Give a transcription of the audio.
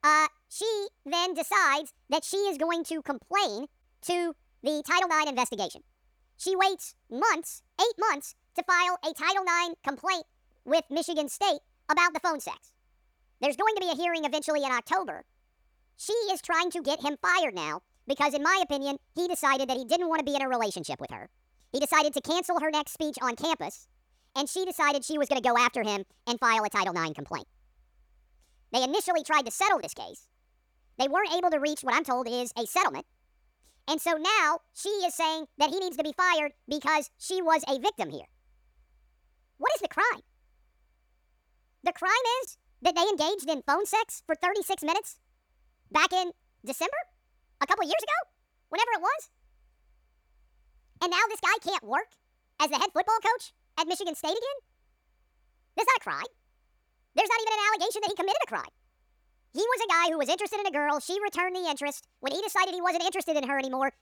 uh, she then decides that she is going to complain to the Title IX investigation. She waits months, eight months, to file a Title IX complaint with Michigan State about the phone sex. There's going to be a hearing eventually in October. She is trying to get him fired now because, in my opinion, he decided that he didn't want to be in a relationship with her. He decided to cancel her next speech on campus, and she decided she was going to go after him and file a Title IX complaint. They initially tried to settle this case, they weren't able to reach what I'm told is a settlement. And so now, she is saying that he needs to be fired because she was a victim here. What is the crime? The crime is that they engaged in phone sex for 36 minutes back in December, a couple of years ago, whenever it was. And now this guy can't work as the head football coach. At Michigan State again? That's not a crime. There's not even an allegation that he committed a crime. He was a guy who was interested in a girl. She returned the interest. When he decided he wasn't interested in her anymore,